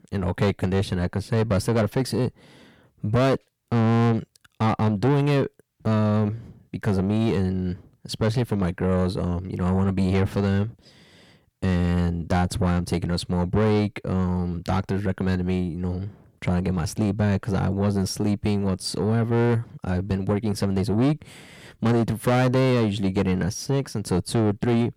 in okay condition, I can say, but I still gotta fix it. But um, I- I'm doing it um, because of me and. Especially for my girls, um, you know, I want to be here for them. And that's why I'm taking a small break. Um, doctors recommended me, you know, trying to get my sleep back because I wasn't sleeping whatsoever. I've been working seven days a week. Monday through Friday, I usually get in at six until two or three.